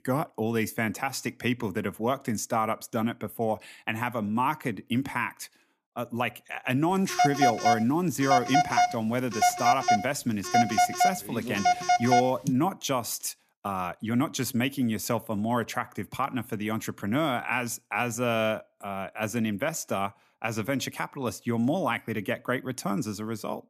got all these fantastic people that have worked in startups, done it before, and have a market impact uh, like a non-trivial or a non-zero impact on whether the startup investment is going to be successful again, you're not just. Uh, you're not just making yourself a more attractive partner for the entrepreneur. as as, a, uh, as an investor, as a venture capitalist, you're more likely to get great returns as a result.